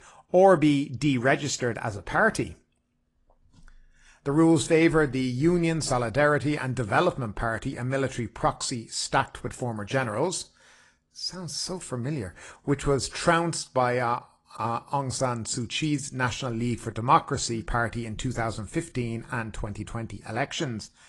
or be deregistered as a party. The rules favoured the Union Solidarity and Development Party, a military proxy stacked with former generals, sounds so familiar, which was trounced by a uh, Aung San Suu Kyi's National League for Democracy party in 2015 and 2020 elections.